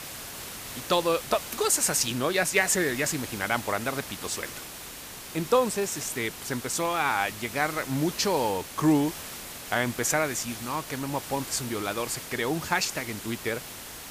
Y todo, to- cosas así, ¿no? Ya, ya, se, ya se imaginarán por andar de pito suelto. Entonces se este, pues, empezó a llegar mucho crew, a empezar a decir, no, que Memo Aponte es un violador. Se creó un hashtag en Twitter